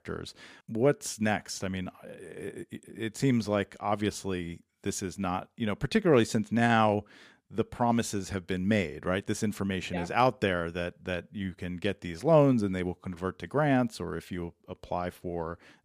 What's next? I mean, it, it seems like obviously this is not you know particularly since now the promises have been made right this information yeah. is out there that that you can get these loans and they will convert to grants or if you apply for